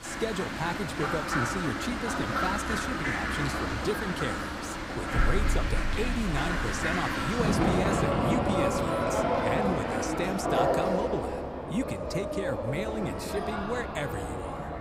Schedule package pickups and see your cheapest and fastest shipping options from different carriers. With rates up to 89% off USPS and UPS rates. And with the Stamps.com mobile app, you can take care of mailing and shipping wherever you are.